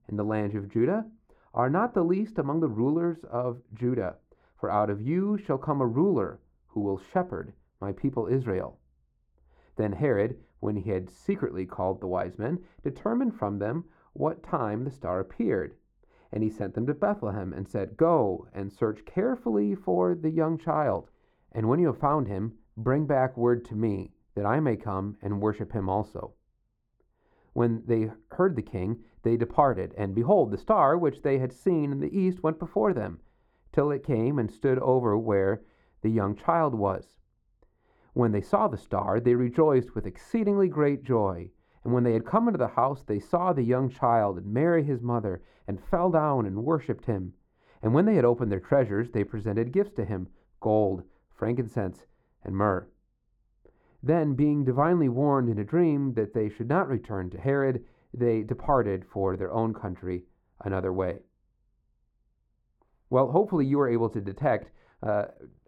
in the land of Judah, are not the least among the rulers of Judah, for out of you shall come a ruler. Will shepherd my people Israel. Then Herod, when he had secretly called the wise men, determined from them what time the star appeared. And he sent them to Bethlehem and said, Go and search carefully for the young child. And when you have found him, bring back word to me, that I may come and worship him also. When they heard the king, they departed, and behold, the star which they had seen in the east went before them, till it came and stood over where. A young child was. When they saw the star, they rejoiced with exceedingly great joy. And when they had come into the house, they saw the young child and Mary his mother, and fell down and worshipped him. And when they had opened their treasures, they presented gifts to him gold, frankincense, and myrrh. Then, being divinely warned in a dream that they should not return to Herod, they departed for their own country another way. Well, hopefully, you are able to detect. Uh,